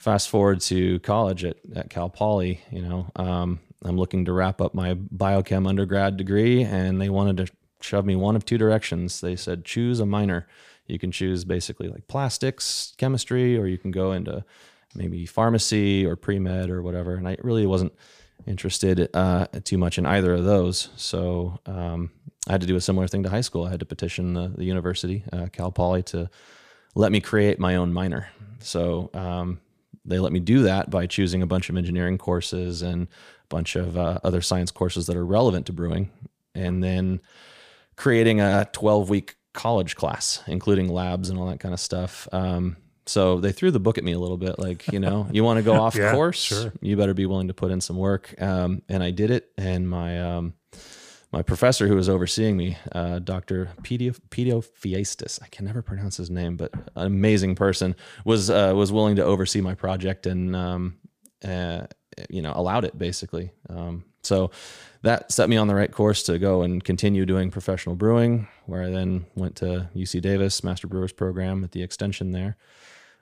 Fast forward to college at, at Cal Poly. You know, um, I'm looking to wrap up my biochem undergrad degree, and they wanted to shove me one of two directions. They said choose a minor. You can choose basically like plastics chemistry, or you can go into Maybe pharmacy or pre med or whatever. And I really wasn't interested uh, too much in either of those. So um, I had to do a similar thing to high school. I had to petition the, the university, uh, Cal Poly, to let me create my own minor. So um, they let me do that by choosing a bunch of engineering courses and a bunch of uh, other science courses that are relevant to brewing, and then creating a 12 week college class, including labs and all that kind of stuff. Um, so they threw the book at me a little bit, like you know, you want to go off yeah, course, sure. you better be willing to put in some work. Um, and I did it. And my um, my professor, who was overseeing me, uh, Doctor Pedofiestis, I can never pronounce his name, but an amazing person was uh, was willing to oversee my project and um, uh, you know allowed it basically. Um, so that set me on the right course to go and continue doing professional brewing. Where I then went to UC Davis Master Brewers Program at the Extension there